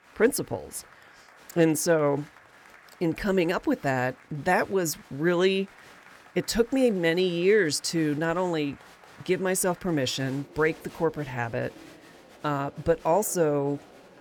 principles. And so, in coming up with that, that was really. It took me many years to not only give myself permission, break the corporate habit, uh, but also